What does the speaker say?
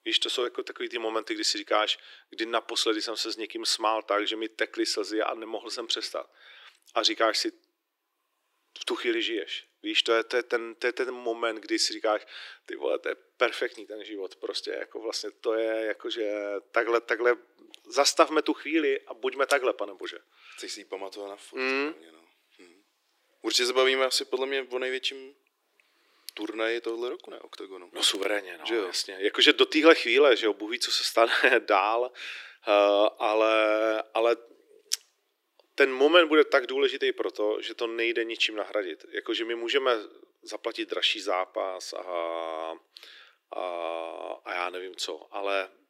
Víš, to jsou jako takový ty momenty, kdy si říkáš, kdy naposledy jsem se s někým smál tak, že mi tekly slzy a nemohl jsem přestat. A říkáš si, v tu chvíli žiješ. Víš, to je, to, je ten, to je ten moment, kdy si říkáš, ty vole, to je perfektní ten život prostě, jako vlastně to je, jakože takhle, takhle zastavme tu chvíli a buďme takhle, pane bože. Chceš si ji pamatovat na, furt, mm. na mě, no. Určitě se bavíme asi podle mě o největším turnaji tohle roku, ne, OKTAGONu. No suverénně, no, že jo? jasně. Jakože do téhle chvíle, mm. že jo, Bohu víc, co se stane dál, uh, ale... ale... Ten moment bude tak důležitý proto, že to nejde ničím nahradit. Jakože my můžeme zaplatit dražší zápas a, a, a já nevím co, ale